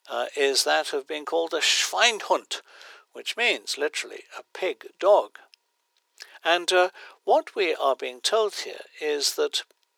uh, is that of being called a Schweinhund, which means literally a pig dog. And uh, what we are being told here is that